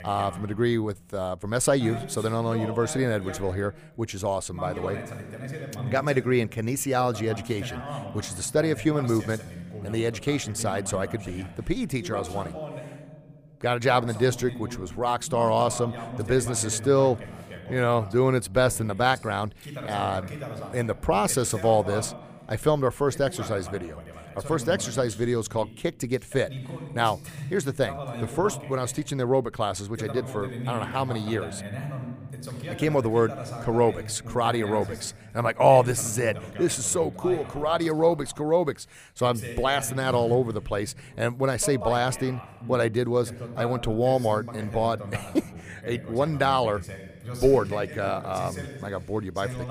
uh, from a degree with, uh, from siu southern illinois university in edwardsville here which is awesome by the way got my degree in kinesiology education which is the study of human movement and the education side so i could be the pe teacher i was wanting got a job in the district which was rockstar awesome the business is still you know doing its best in the background uh, in the process of all this i filmed our first exercise video our first exercise video is called "Kick to Get Fit." Now, here's the thing: the first when I was teaching the aerobic classes, which I did for I don't know how many years, I came up with the word "aerobics," karate aerobics, and I'm like, "Oh, this is it! This is so cool! Karate aerobics, aerobics!" So I'm blasting that all over the place. And when I say blasting, what I did was I went to Walmart and bought a one dollar. Board like a, um like a board you buy for the